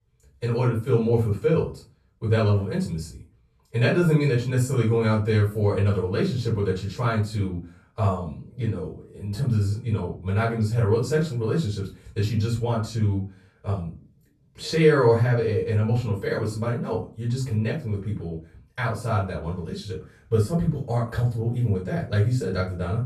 in order to feel more fulfilled. With that level of intimacy. And that doesn't mean that you're necessarily going out there for another relationship or that you're trying to, um, you know, in terms of, you know, monogamous heterosexual relationships, that you just want to um, share or have a, an emotional affair with somebody. No, you're just connecting with people outside of that one relationship. But some people aren't comfortable even with that. Like you said, Dr. Donna,